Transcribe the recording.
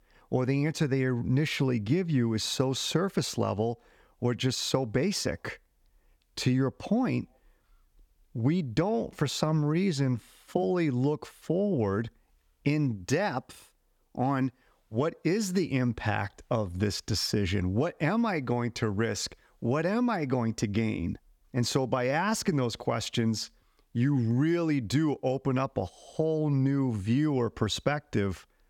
or the answer they initially give you is so surface level or just so basic. To your point, we don't for some reason fully look forward in depth on what is the impact of this decision? What am I going to risk? What am I going to gain? And so, by asking those questions, you really do open up a whole new view or perspective